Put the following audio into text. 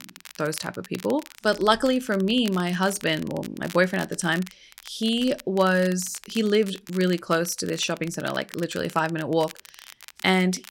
those type of people. But luckily for me, my husband, well, my boyfriend at the time, he was he lived really close to this shopping center, like literally a five-minute walk. And